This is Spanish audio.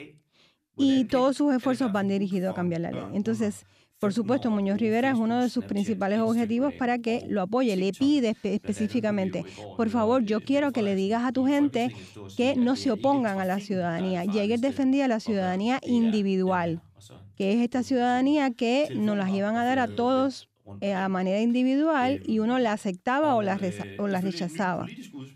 Y todos sus esfuerzos van dirigidos a cambiar la ley. Entonces, por supuesto, Muñoz Rivera es uno de sus principales objetivos para que lo apoye. Le pide espe- específicamente, por favor, yo quiero que le digas a tu gente que no se opongan a la ciudadanía. Jaeger defendía la ciudadanía individual que es esta ciudadanía que nos las iban a dar a todos eh, a manera individual y uno la aceptaba o la, reza- o la rechazaba.